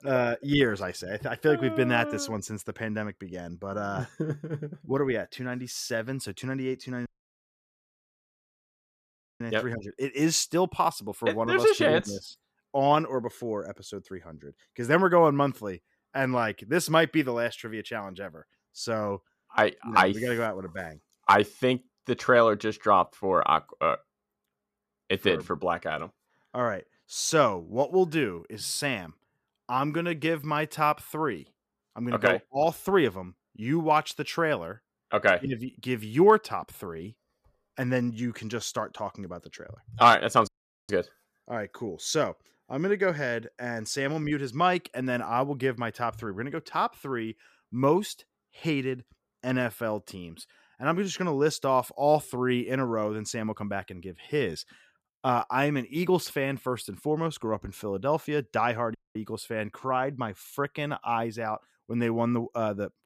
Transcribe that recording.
uh, years i say I, th- I feel like we've been at this one since the pandemic began but uh, what are we at 297 so 298 299 yep. 300 it is still possible for it, one of us to on or before episode 300 because then we're going monthly and like this might be the last trivia challenge ever so I, you know, I we gotta go out with a bang. I think the trailer just dropped for, uh, it's for it. Did for Black Adam. All right. So what we'll do is Sam. I'm gonna give my top three. I'm gonna okay. go all three of them. You watch the trailer. Okay. Give your top three, and then you can just start talking about the trailer. All right. That sounds good. All right. Cool. So I'm gonna go ahead and Sam will mute his mic, and then I will give my top three. We're gonna go top three most hated nfl teams and i'm just going to list off all three in a row then sam will come back and give his uh, i am an eagles fan first and foremost grew up in philadelphia diehard eagles fan cried my freaking eyes out when they won the uh, the